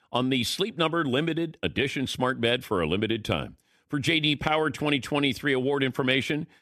On the Sleep Number Limited Edition Smart Bed for a limited time. For JD Power 2023 award information,